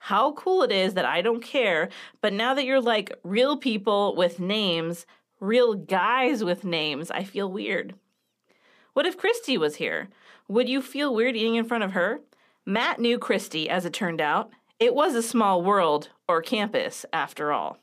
how cool it is that I don't care, but now that you're like real people with names, Real guys with names. I feel weird. What if Christy was here? Would you feel weird eating in front of her? Matt knew Christy, as it turned out. It was a small world, or campus, after all.